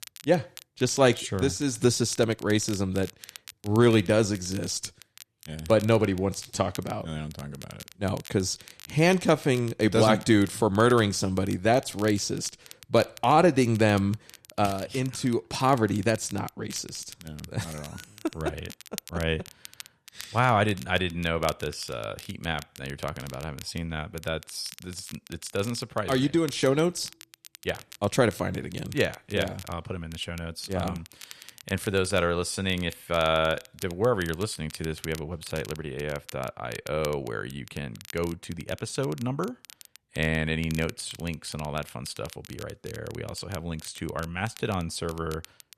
Yeah, just like sure. this is the systemic racism that really does exist. Yeah. But nobody wants to talk about it no, don 't talk about it, no, because handcuffing a black dude for murdering somebody that 's racist, but auditing them uh, into poverty that 's not racist no, not at all. right right wow i didn't i didn 't know about this uh, heat map that you 're talking about i haven 't seen that, but that's this, it doesn 't surprise are me. are you doing show notes yeah i 'll try to find it again yeah yeah, yeah. i 'll put them in the show notes, yeah. Um, and for those that are listening, if uh, wherever you're listening to this, we have a website libertyaf.io where you can go to the episode number and any notes, links, and all that fun stuff will be right there. We also have links to our Mastodon server